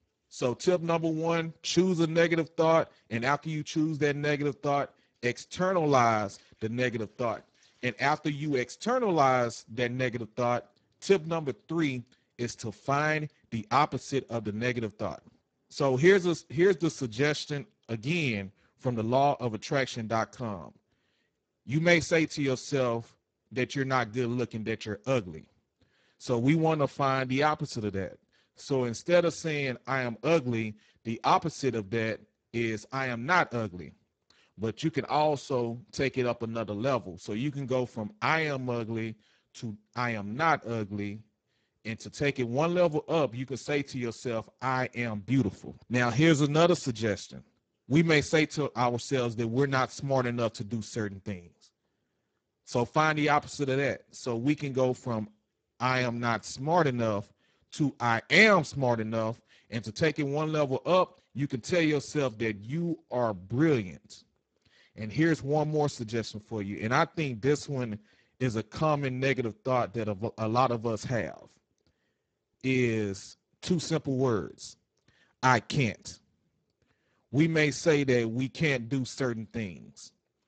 So tip number 1, choose a negative thought and after you choose that negative thought, externalize the negative thought. And after you externalize that negative thought, tip number 3 is to find the opposite of the negative thought. So here's a here's the suggestion again from the lawofattraction.com. You may say to yourself that you're not good looking, that you're ugly. So, we want to find the opposite of that. So, instead of saying I am ugly, the opposite of that is I am not ugly. But you can also take it up another level. So, you can go from I am ugly to I am not ugly. And to take it one level up, you can say to yourself, I am beautiful. Now, here's another suggestion we may say to ourselves that we're not smart enough to do certain things so find the opposite of that so we can go from i am not smart enough to i am smart enough and to take it one level up you can tell yourself that you are brilliant and here's one more suggestion for you and i think this one is a common negative thought that a lot of us have is two simple words i can't we may say that we can't do certain things